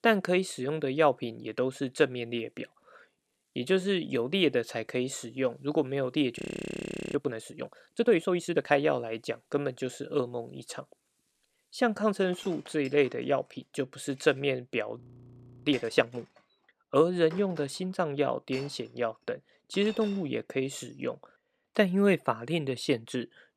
但可以使用的药品也都是正面列表，也就是有列的才可以使用，如果没有列就不能使用。这对于兽医师的开药来讲，根本就是噩梦一场。像抗生素这一类的药品，就不是正面表列的项目；而人用的心脏药、癫痫药等，其实动物也可以使用，但因为法令的限制